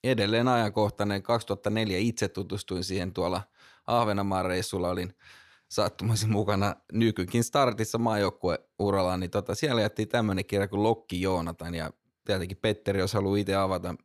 edelleen ajankohtainen, 2004 itse tutustuin siihen tuolla Ahvenanmaan reissulla, olin sattumaisin mukana nykykin startissa maajoukkueuralla, niin tota, siellä jätti tämmöinen kirja kuin Lokki Joonatan ja tietenkin Petteri, jos haluat itse avata,